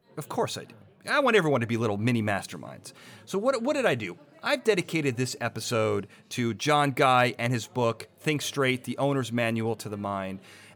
of course i do I want everyone to be little mini masterminds. So what what did I do? I've dedicated this episode to John Guy and his book Think Straight: The Owner's Manual to the Mind,